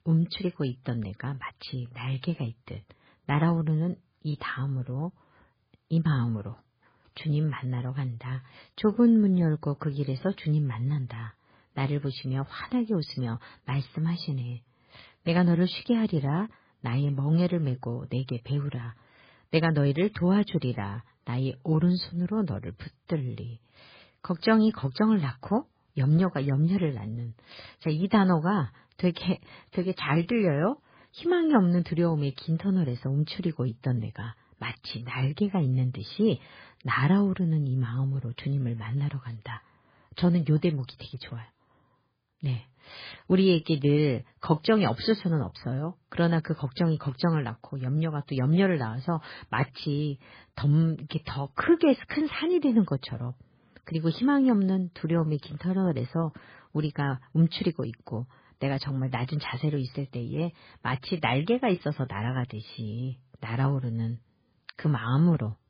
움츠리고 있던 내가 마치 날개가 있듯 날아오르는 이 다음으로 이 마음으로 주님 만나러 간다. 좁은 문 열고 그 길에서 주님 만난다. 나를 보시며 환하게 웃으며 말씀하시네. 내가 너를 쉬게 하리라 나의 멍에를 메고 내게 배우라. 내가 너희를 도와주리라. 나의 오른손으로 너를 붙들리. 걱정이 걱정을 낳고 염려가 염려를 낳는. 자, 이 단어가 되게 되게 잘 들려요. 희망이 없는 두려움의 긴 터널에서 움츠리고 있던 내가 마치 날개가 있는 듯이 날아오르는 이 마음으로 주님을 만나러 간다. 저는 요대목이 되게 좋아요. 네. 우리에게 늘 걱정이 없을 수는 없어요. 그러나 그 걱정이 걱정을 낳고 염려가 또 염려를 낳아서 마치 덤 이렇게 더 크게 큰 산이 되는 것처럼 그리고 희망이 없는 두려움이긴 터널에서 우리가 움츠리고 있고 내가 정말 낮은 자세로 있을 때에 마치 날개가 있어서 날아가듯이 날아오르는 그 마음으로